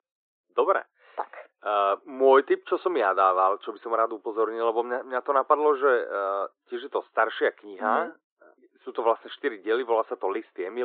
Dobre. Tak. Uh, môj můj tip, co jsem já dával, co by som rád upozornil, lebo mě, to napadlo, že uh, tiež je to starší kniha, hmm. Sú to vlastne 4 diely: Volá sa to listy